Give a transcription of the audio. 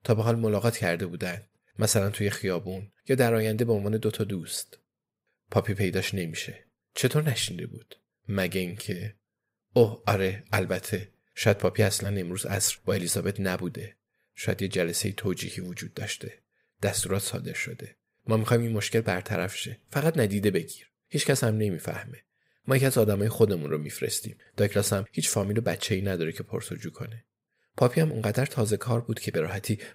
تا به حال ملاقات کرده بودن مثلا توی خیابون یا در آینده به عنوان دوتا دوست پاپی پیداش نمیشه چطور نشینده بود مگه اینکه اوه آره البته شاید پاپی اصلا امروز عصر با الیزابت نبوده شاید یه جلسه توجیهی وجود داشته دستورات صادر شده ما میخوایم این مشکل برطرف شه فقط ندیده بگیر هیچکس هم نمیفهمه ما یکی از آدمای خودمون رو میفرستیم داکلاس دا هم هیچ فامیل و بچه ای نداره که پرسوجو کنه پاپی هم اونقدر تازه کار بود که به راحتی